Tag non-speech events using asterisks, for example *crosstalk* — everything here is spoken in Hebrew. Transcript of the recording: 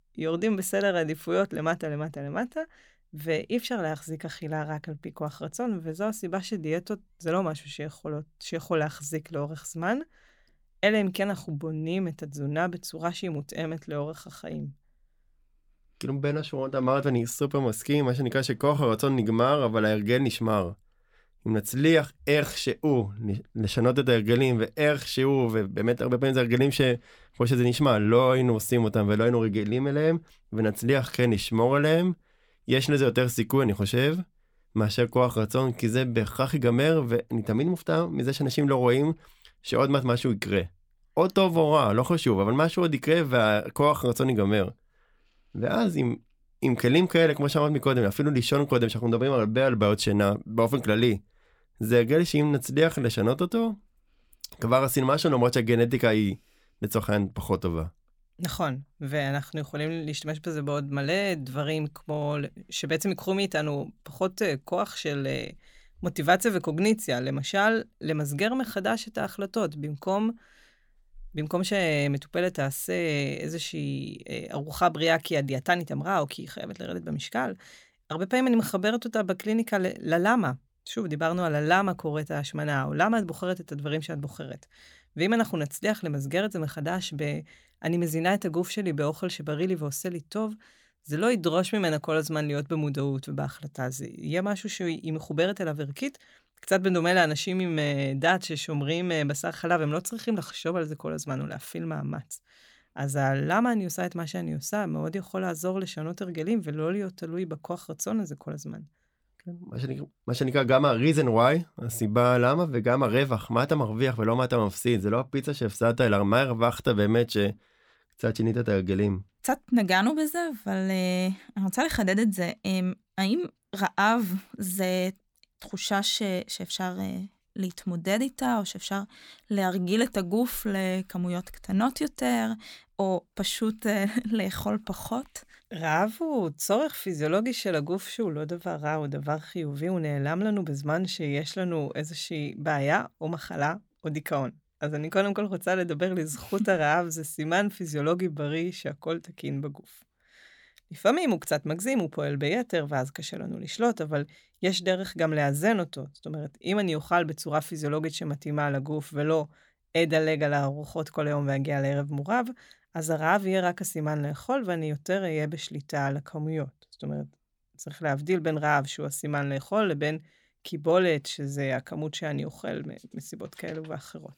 יורדים בסדר העדיפויות למטה, למטה, למטה, ואי אפשר להחזיק אכילה רק על פי כוח רצון, וזו הסיבה שדיאטות זה לא משהו שיכולות, שיכול להחזיק לאורך זמן, אלא אם כן אנחנו בונים את התזונה בצורה שהיא מותאמת לאורך החיים. כאילו בין השורות אמרת אני סופר מסכים מה שנקרא שכוח הרצון נגמר אבל ההרגל נשמר. אם נצליח איך שהוא לשנות את ההרגלים ואיך שהוא ובאמת הרבה פעמים זה הרגלים שכמו שזה נשמע לא היינו עושים אותם ולא היינו רגילים אליהם ונצליח כן לשמור עליהם יש לזה יותר סיכוי אני חושב מאשר כוח רצון כי זה בהכרח ייגמר ואני תמיד מופתע מזה שאנשים לא רואים שעוד מעט משהו יקרה. או טוב או רע לא חשוב אבל משהו עוד יקרה והכוח רצון ייגמר. ואז עם, עם כלים כאלה, כמו שאמרת מקודם, אפילו לישון קודם, שאנחנו מדברים הרבה על בעיות שינה, באופן כללי, זה הגל שאם נצליח לשנות אותו, כבר עושים משהו, למרות שהגנטיקה היא לצורך העניין פחות טובה. נכון, ואנחנו יכולים להשתמש בזה בעוד מלא דברים כמו... שבעצם יקחו מאיתנו פחות כוח של מוטיבציה וקוגניציה. למשל, למסגר מחדש את ההחלטות, במקום... במקום שמטופלת תעשה איזושהי ארוחה בריאה כי הדיאטנית אמרה או כי היא חייבת לרדת במשקל, הרבה פעמים אני מחברת אותה בקליניקה ל- ללמה. שוב, דיברנו על הלמה קורית ההשמנה, או למה את בוחרת את הדברים שאת בוחרת. ואם אנחנו נצליח למסגר את זה מחדש ב... אני מזינה את הגוף שלי באוכל שבריא לי ועושה לי טוב", זה לא ידרוש ממנה כל הזמן להיות במודעות ובהחלטה, זה יהיה משהו שהיא מחוברת אליו ערכית. קצת בדומה לאנשים עם דת ששומרים בשר חלב, הם לא צריכים לחשוב על זה כל הזמן או להפעיל מאמץ. אז ה- למה אני עושה את מה שאני עושה, מאוד יכול לעזור לשנות הרגלים ולא להיות תלוי בכוח רצון הזה כל הזמן. מה, שאני, מה שנקרא, גם ה-reason why, הסיבה למה, וגם הרווח, מה אתה מרוויח ולא מה אתה מפסיד. זה לא הפיצה שהפסדת, אלא מה הרווחת באמת, שקצת שינית את הרגלים. קצת נגענו בזה, אבל uh, אני רוצה לחדד את זה. Um, האם רעב זה... תחושה ש- שאפשר uh, להתמודד איתה, או שאפשר להרגיל את הגוף לכמויות קטנות יותר, או פשוט uh, *laughs* לאכול פחות. רעב הוא צורך פיזיולוגי של הגוף שהוא לא דבר רע, הוא דבר חיובי, הוא נעלם לנו בזמן שיש לנו איזושהי בעיה, או מחלה, או דיכאון. אז אני קודם כל רוצה לדבר לזכות *laughs* הרעב, זה סימן פיזיולוגי בריא שהכל תקין בגוף. לפעמים הוא קצת מגזים, הוא פועל ביתר, ואז קשה לנו לשלוט, אבל יש דרך גם לאזן אותו. זאת אומרת, אם אני אוכל בצורה פיזיולוגית שמתאימה לגוף, ולא אדלג על הארוחות כל היום ואגיע לערב מוריו, אז הרעב יהיה רק הסימן לאכול, ואני יותר אהיה בשליטה על הכמויות. זאת אומרת, צריך להבדיל בין רעב, שהוא הסימן לאכול, לבין קיבולת, שזה הכמות שאני אוכל מסיבות כאלו